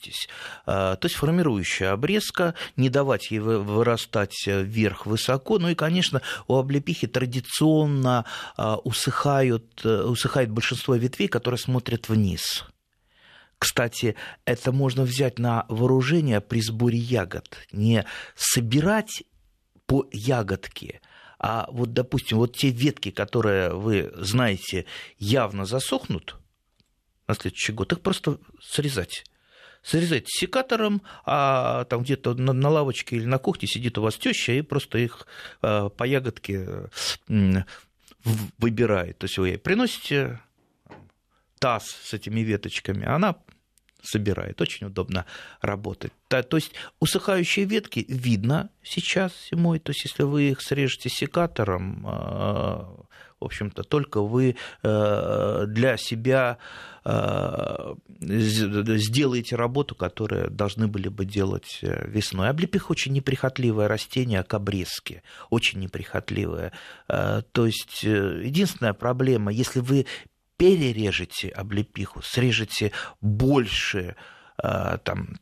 То есть формирующая обрезка, не давать ей вырастать вверх высоко. Ну и, конечно, у облепихи традиционно усыхают, усыхает большинство ветвей, которые смотрят вниз. Кстати, это можно взять на вооружение при сборе ягод, не собирать по ягодке. А вот, допустим, вот те ветки, которые, вы знаете, явно засохнут на следующий год, их просто срезать. Срезать секатором, а там где-то на лавочке или на кухне сидит у вас теща и просто их по ягодке выбирает. То есть вы ей приносите таз с этими веточками, а она Собирает. Очень удобно работать. То есть усыхающие ветки видно сейчас зимой. То есть если вы их срежете секатором, в общем-то, только вы для себя сделаете работу, которую должны были бы делать весной. Аблепих очень неприхотливое растение, кабрезки Очень неприхотливое. То есть единственная проблема, если вы перережете облепиху, срежете больше там